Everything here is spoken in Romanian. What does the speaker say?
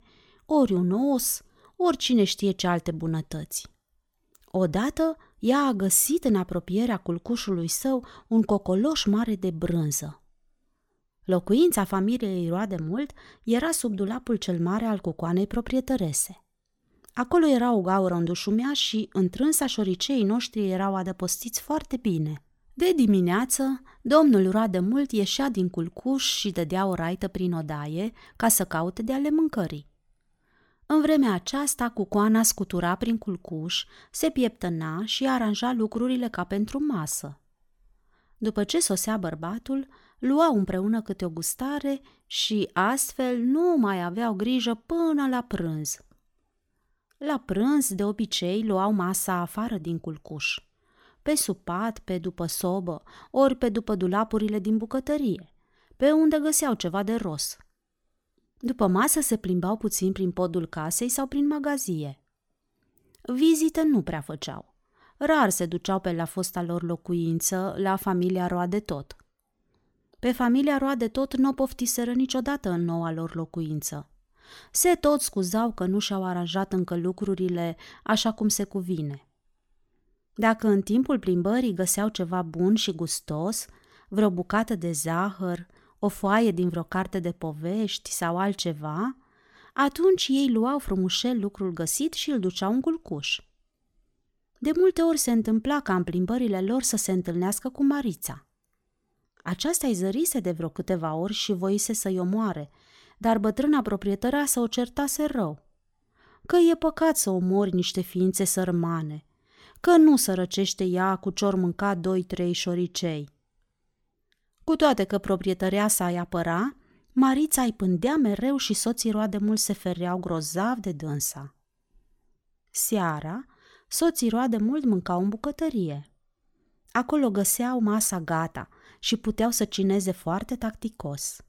ori un os, ori cine știe ce alte bunătăți. Odată ea a găsit în apropierea culcușului său un cocoloș mare de brânză. Locuința familiei Roademult mult era sub dulapul cel mare al cucoanei proprietărese. Acolo era o gaură îndușumea și întrânsa șoriceii noștri erau adăpostiți foarte bine. De dimineață, domnul de mult ieșea din culcuș și dădea o raită prin odaie ca să caute de ale mâncării. În vremea aceasta, cucoana scutura prin culcuș, se pieptăna și aranja lucrurile ca pentru masă. După ce sosea bărbatul, luau împreună câte o gustare și astfel nu mai aveau grijă până la prânz. La prânz, de obicei, luau masa afară din culcuș. Pe supat, pe după sobă, ori pe după dulapurile din bucătărie, pe unde găseau ceva de ros. După masă se plimbau puțin prin podul casei sau prin magazie. Vizită nu prea făceau. Rar se duceau pe la fosta lor locuință la familia roade tot. Pe familia roade tot nu n-o sără niciodată în noua lor locuință. Se tot scuzau că nu și-au aranjat încă lucrurile așa cum se cuvine. Dacă în timpul plimbării găseau ceva bun și gustos, vreo bucată de zahăr, o foaie din vreo carte de povești sau altceva, atunci ei luau frumușel lucrul găsit și îl duceau în culcuș. De multe ori se întâmpla ca în plimbările lor să se întâlnească cu Marița. Aceasta îi zărise de vreo câteva ori și voise să-i omoare, dar bătrâna proprietăra să o certase rău. Că e păcat să omori niște ființe sărmane, că nu sărăcește ea cu cior mânca doi-trei șoricei. Cu toate că proprietărea sa i apăra, Marița îi pândea mereu și soții roade mult se fereau grozav de dânsa. Seara, soții roade mult mâncau în bucătărie. Acolo găseau masa gata și puteau să cineze foarte tacticos.